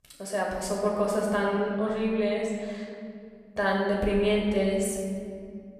O sea, pasó por cosas tan horribles, tan deprimientes